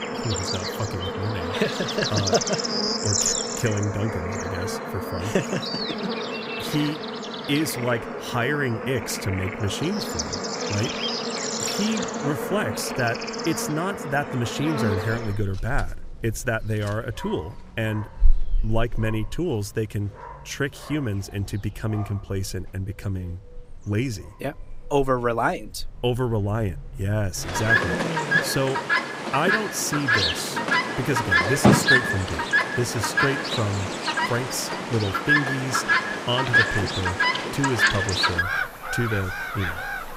when he's not fucking with mona uh, or k- killing duncans i guess for fun he is like hiring ix to make machines for him Right? He reflects that it's not that the machines are inherently good or bad. It's that they are a tool. And like many tools, they can trick humans into becoming complacent and becoming lazy. Yeah. Over reliant. Over reliant. Yes, exactly. So I don't see this because, again, this is straight from Dune. This is straight from Frank's little thingies onto the paper to his publisher to the, you know,